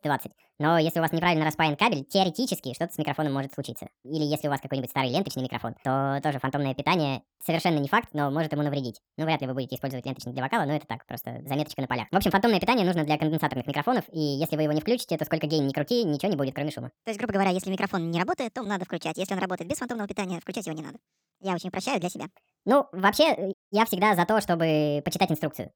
Но если у вас неправильно распаян кабель, теоретически что-то с микрофоном может случиться. Или если у вас какой-нибудь старый ленточный микрофон, то тоже фантомное питание совершенно не факт, но может ему навредить. Ну, вряд ли вы будете использовать ленточный для вокала, но это так, просто заметочка на полях. В общем, фантомное питание нужно для конденсаторных микрофонов, и если вы его не включите, то сколько гейн не ни крути, ничего не будет кроме шума. То есть, грубо говоря, если микрофон не работает, то надо включать. Если он работает без фантомного питания, включать его не надо. Я очень упрощаю для себя. Ну, вообще, я всегда за то, чтобы почитать инструкцию.